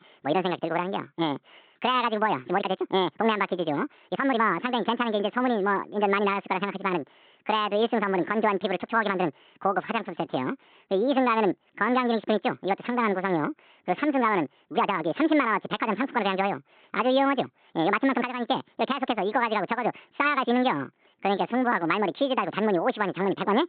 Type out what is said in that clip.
이런 생각 이 들고 그러는 게요. 예, 그래 가지고 뭐예요. 지금 어디까지 했죠? 예, 동네 한 바퀴 지죠 이게 선물이 뭐 상당히 괜찮은 게 이제 소문이 뭐 인전 많이 나왔을 거라 생각하지만 그래도 1승 선물은 건조한 피부를 촉촉하게 만드는 고급 화장품 세트예요. 이이승 가면은 건강기능식품 있죠? 이것도 상당한 구성이요. 그리고 삼승 가면은 무려 저기 삼십만 원어치 백화점 상품권을 그냥 줘요. 아주 유용하죠. 예, 이거 마침만큼 가져가니까. 이거 계속해서 이거 가져가고 적어도 쌓아갈 수 있는겨. 그러니까 승부하고 말머리 퀴즈 달고 단문이 5 0 원이 장문이 0원에